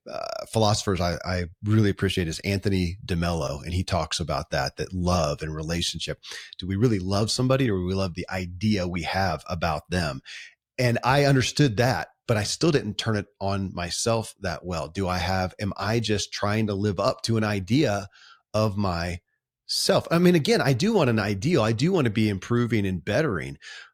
philosophers I, I really appreciate is Anthony DeMello, and he talks about that, that love and relationship. Do we really love somebody or do we love the idea we have about them? And I understood that, but I still didn't turn it on myself that well. Do I have, am I just trying to live up to an idea of myself? I mean, again, I do want an ideal. I do want to be improving and bettering,